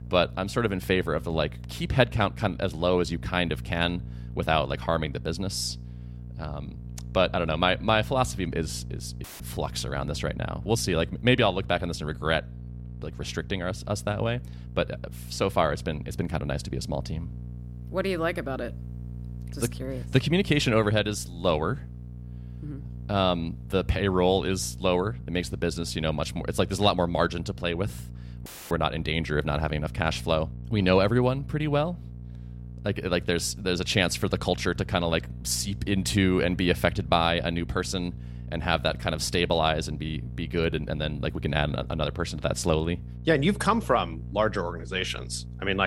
but I'm sort of in favor of the like keep headcount kind of as low as you kind of can without like harming the business um, but I don't know my my philosophy is is flux around this right now we'll see like maybe I'll look back on this and regret. Like restricting us us that way, but so far it's been it's been kind of nice to be a small team. What do you like about it? Just the, curious. The communication overhead is lower. Mm-hmm. Um, the payroll is lower. It makes the business you know much more. It's like there's a lot more margin to play with. Whereas we're not in danger of not having enough cash flow. We know everyone pretty well. Like like there's there's a chance for the culture to kind of like seep into and be affected by a new person and have that kind of stabilize and be be good and, and then like we can add another person to that slowly yeah and you've come from larger organizations i mean